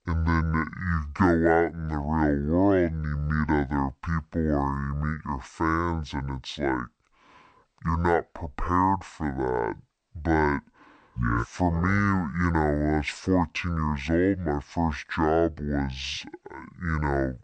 uh, and then you go out in the real world and you meet other people or you meet your fans and it's like you're not prepared for that but yeah, for me you know when i was 14 years old my first job was you know